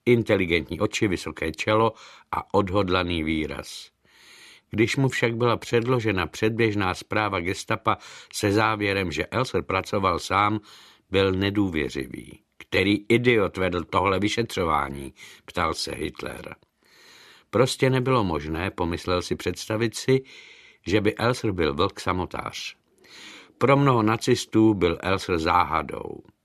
inteligentní oči, vysoké čelo a odhodlaný výraz. Když mu však byla předložena předběžná zpráva gestapa se závěrem, že Elser pracoval sám, byl nedůvěřivý. Který idiot vedl tohle vyšetřování, ptal se Hitler. Prostě nebylo možné, pomyslel si, představit si. Že by Elsr byl vlk samotář. Pro mnoho nacistů byl Elsr záhadou.